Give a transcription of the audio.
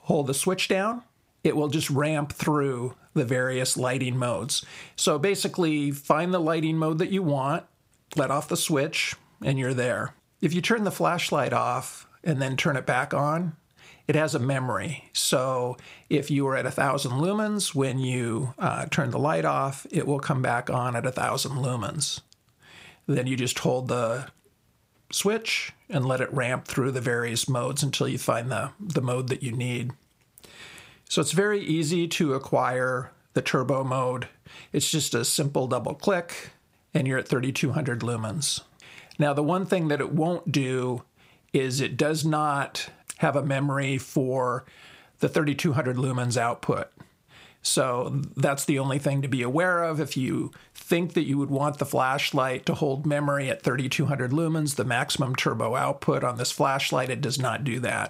hold the switch down it will just ramp through the various lighting modes so basically find the lighting mode that you want let off the switch and you're there if you turn the flashlight off and then turn it back on, it has a memory. So if you were at a thousand lumens, when you uh, turn the light off, it will come back on at a thousand lumens. Then you just hold the switch and let it ramp through the various modes until you find the, the mode that you need. So it's very easy to acquire the turbo mode. It's just a simple double click and you're at 3,200 lumens. Now the one thing that it won't do is it does not have a memory for the 3,200 lumens output. So that's the only thing to be aware of. If you think that you would want the flashlight to hold memory at 3,200 lumens, the maximum turbo output on this flashlight, it does not do